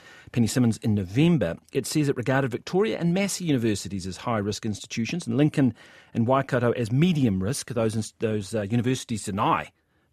Penny Simmons in November. It says it regarded Victoria and Massey universities as high risk institutions and Lincoln and Waikato as medium risk. Those, in- those uh, universities deny